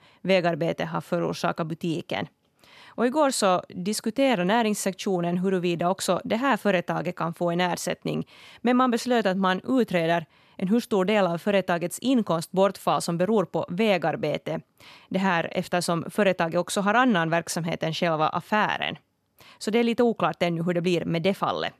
vägarbete har förorsakat butiken. Och igår så diskuterade näringssektionen huruvida också det här företaget kan få en ersättning. Men man beslöt att man utreder en hur stor del av företagets inkomstbortfall som beror på vägarbete. Det här eftersom företaget också har annan verksamhet än själva affären. Så det är lite oklart ännu hur det blir med det fallet.